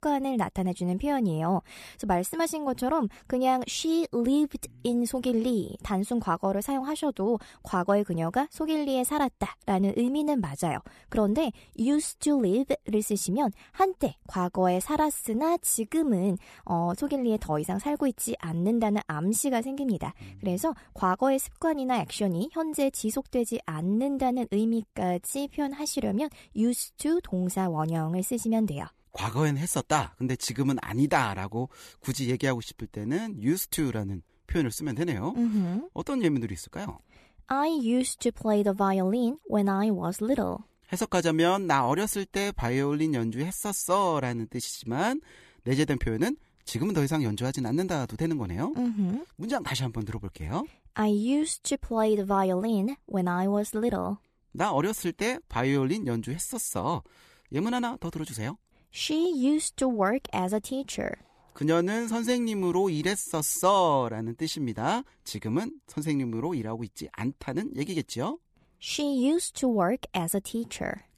나타내주는 표현이에요. 그래서 말씀하신 것처럼, 그냥 she lived in 소길리, 단순 과거를 사용하셔도, 과거의 그녀가 속일리에 살았다라는 의미는 맞아요. 그런데, used to live를 쓰시면, 한때, 과거에 살았으나, 지금은, 어, 소길리에 더 이상 살고 있지 않는다는 암시가 생깁니다. 그래서, 과거의 습관이나 액션이 현재 지속되지 않은 는다는 의미까지 표현하시려면 used to 동사 원형을 쓰시면 돼요. 과거엔 했었다. 근데 지금은 아니다라고 굳이 얘기하고 싶을 때는 used to라는 표현을 쓰면 되네요. Mm-hmm. 어떤 예문들이 있을까요? I used to play the violin when I was little. 해석하자면 나 어렸을 때 바이올린 연주 했었어라는 뜻이지만 내재된 표현은 지금은 더 이상 연주하지 않는다도 되는 거네요? Uh-huh. 문장 다시 한번 들어볼게요. I used to play the violin when I was little. 나 어렸을 때 바이올린 연주했었어. 예문 하나 더 들어 주세요. She used to work as a teacher. 그녀는 선생님으로 일했었어라는 뜻입니다. 지금은 선생님으로 일하고 있지 않다는 얘기겠죠? She used to work as a teacher.